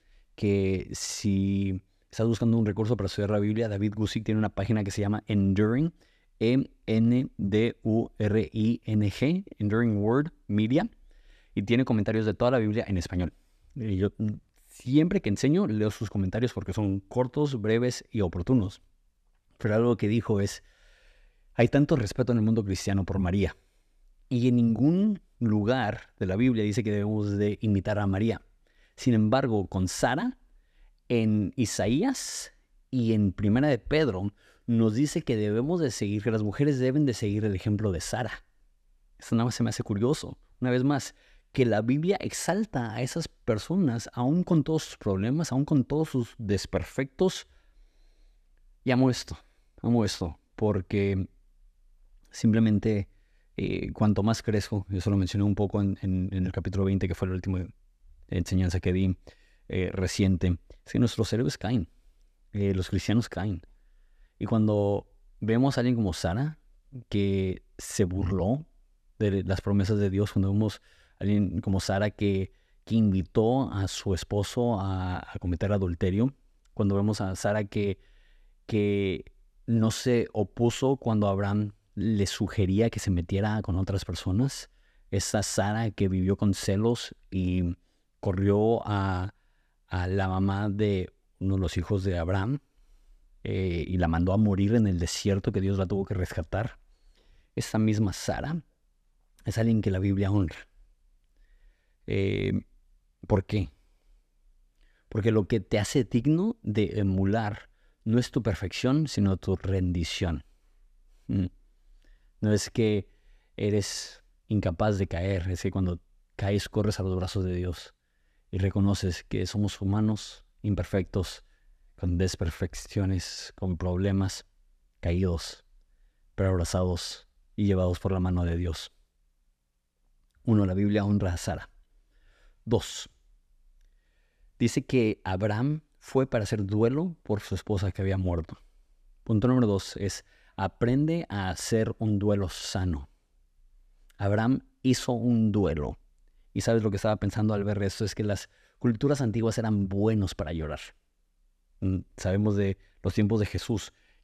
que si estás buscando un recurso para estudiar la Biblia, David Gusick tiene una página que se llama Enduring, M N D U R I N G enduring word media y tiene comentarios de toda la Biblia en español. Y yo siempre que enseño leo sus comentarios porque son cortos, breves y oportunos. Pero algo que dijo es hay tanto respeto en el mundo cristiano por María y en ningún lugar de la Biblia dice que debemos de imitar a María. Sin embargo, con Sara en Isaías y en Primera de Pedro nos dice que debemos de seguir, que las mujeres deben de seguir el ejemplo de Sara. Eso nada más se me hace curioso. Una vez más, que la Biblia exalta a esas personas, aún con todos sus problemas, aún con todos sus desperfectos. Y amo esto, amo esto. Porque simplemente eh, cuanto más crezco, yo solo lo mencioné un poco en, en, en el capítulo 20, que fue la última enseñanza que di eh, reciente, es que nuestros héroes caen. Eh, los cristianos caen. Y cuando vemos a alguien como Sara, que se burló de las promesas de Dios, cuando vemos a alguien como Sara que, que invitó a su esposo a, a cometer adulterio, cuando vemos a Sara que, que no se opuso cuando Abraham le sugería que se metiera con otras personas, esa Sara que vivió con celos y corrió a, a la mamá de uno de los hijos de Abraham, eh, y la mandó a morir en el desierto que Dios la tuvo que rescatar. Esta misma Sara es alguien que la Biblia honra. Eh, ¿Por qué? Porque lo que te hace digno de emular no es tu perfección, sino tu rendición. Mm. No es que eres incapaz de caer, es que cuando caes corres a los brazos de Dios y reconoces que somos humanos. Imperfectos, con desperfecciones, con problemas, caídos, pero abrazados y llevados por la mano de Dios. Uno, la Biblia honra a Sara. Dos, dice que Abraham fue para hacer duelo por su esposa que había muerto. Punto número dos, es aprende a hacer un duelo sano. Abraham hizo un duelo. ¿Y sabes lo que estaba pensando al ver esto? Es que las... Culturas antiguas eran buenos para llorar. Sabemos de los tiempos de Jesús,